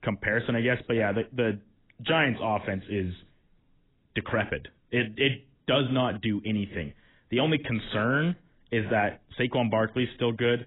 comparison, I guess. But, yeah, the... the Giants offense is decrepit. It it does not do anything. The only concern is that Saquon Barkley's still good,